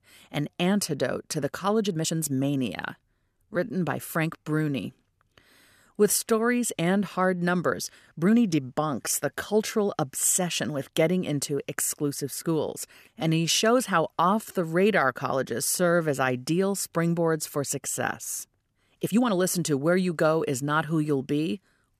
An Antidote to the College Admissions Mania, written by Frank Bruni. With stories and hard numbers, Bruni debunks the cultural obsession with getting into exclusive schools, and he shows how off-the-radar colleges serve as ideal springboards for success. If you want to listen to Where You Go Is Not Who You'll Be,